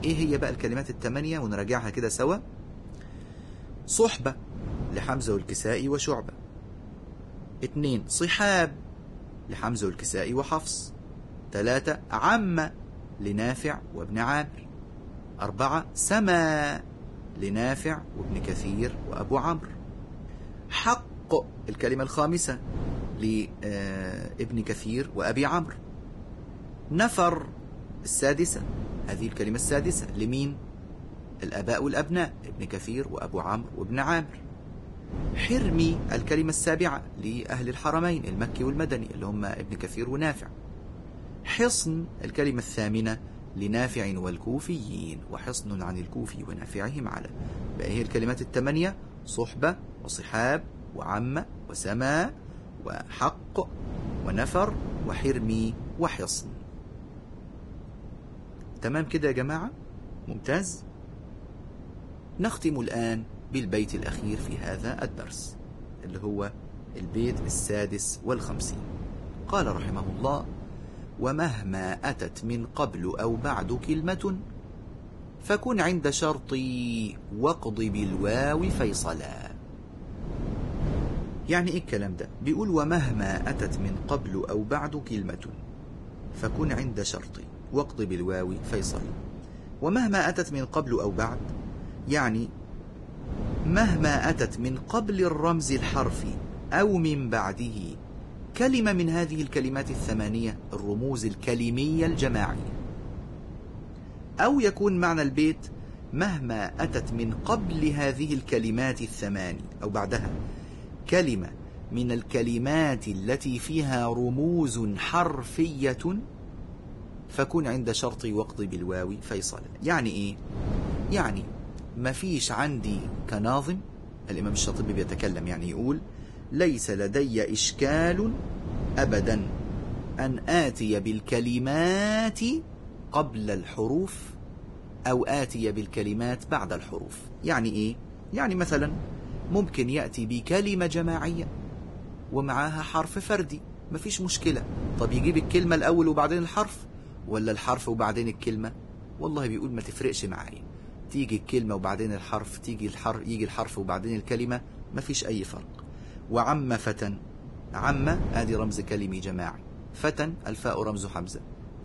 ايه هي بقى الكلمات الثمانية ونراجعها كده سوا صحبة لحمزة والكسائي وشعبة اثنين صحاب لحمزة والكسائي وحفص ثلاثة عم لنافع وابن عامر أربعة: سما لنافع وابن كثير وأبو عمر حق الكلمة الخامسة لابن كثير وابي عمر نفر السادسة، هذه الكلمة السادسة لمين؟ الآباء والأبناء ابن كثير وأبو عمرو وابن عامر. حرمي الكلمة السابعة لأهل الحرمين المكي والمدني اللي هم ابن كثير ونافع. حصن الكلمة الثامنة لنافع والكوفيين وحصن عن الكوفي ونافعهم على الكلمات الثمانية صحبة وصحاب وعم وسما وحق ونفر وحرمي وحصن تمام كدة يا جماعة ممتاز نختم الآن بالبيت الأخير في هذا الدرس اللي هو البيت السادس والخمسين قال رحمه الله ومهما اتت من قبل او بعد كلمه فكن عند شرطي واقض بالواو فيصلا يعني ايه الكلام ده بيقول ومهما اتت من قبل او بعد كلمه فكن عند شرطي واقض بالواو فيصلا ومهما اتت من قبل او بعد يعني مهما اتت من قبل الرمز الحرفي او من بعده كلمة من هذه الكلمات الثمانية الرموز الكلمية الجماعية أو يكون معنى البيت مهما أتت من قبل هذه الكلمات الثماني أو بعدها كلمة من الكلمات التي فيها رموز حرفية فكون عند شرط وقض بالواو فيصل يعني إيه؟ يعني مفيش عندي كناظم الإمام الشاطبي بيتكلم يعني يقول ليس لدي إشكال أبدا أن آتي بالكلمات قبل الحروف أو آتي بالكلمات بعد الحروف يعني إيه؟ يعني مثلا ممكن يأتي بكلمة جماعية ومعاها حرف فردي مفيش مشكلة طب يجيب الكلمة الأول وبعدين الحرف ولا الحرف وبعدين الكلمة والله بيقول ما تفرقش معايا تيجي الكلمة وبعدين الحرف تيجي الحر... يجي الحرف وبعدين الكلمة مفيش أي فرق وعم فتن عمّة ادي رمز كلمي جماعي فتن الفاء رمز حمزه